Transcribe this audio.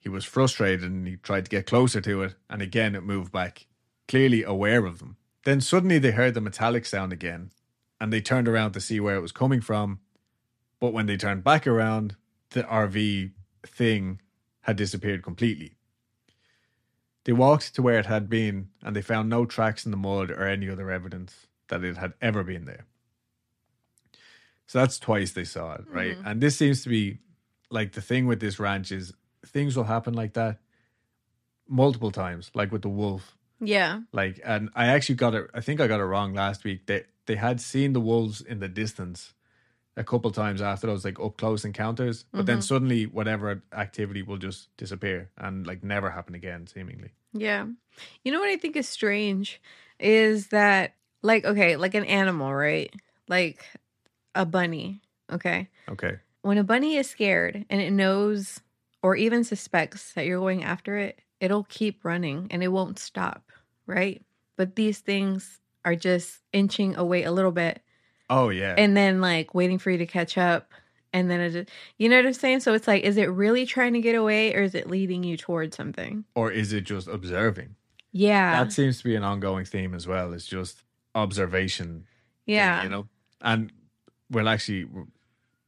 he was frustrated and he tried to get closer to it. And again, it moved back, clearly aware of them. Then suddenly they heard the metallic sound again and they turned around to see where it was coming from. But when they turned back around, the RV thing had disappeared completely. They walked to where it had been and they found no tracks in the mud or any other evidence that it had ever been there. So that's twice they saw it, right? Mm-hmm. And this seems to be like the thing with this ranch is things will happen like that multiple times, like with the wolf yeah like and i actually got it i think i got it wrong last week they they had seen the wolves in the distance a couple of times after i was like up close encounters but mm-hmm. then suddenly whatever activity will just disappear and like never happen again seemingly yeah you know what i think is strange is that like okay like an animal right like a bunny okay okay when a bunny is scared and it knows or even suspects that you're going after it It'll keep running and it won't stop, right? But these things are just inching away a little bit. Oh, yeah. And then, like, waiting for you to catch up. And then, it just, you know what I'm saying? So it's like, is it really trying to get away or is it leading you towards something? Or is it just observing? Yeah. That seems to be an ongoing theme as well. It's just observation. Yeah. Thing, you know? And we'll actually,